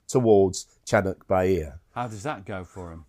towards channock bay how does that go for him?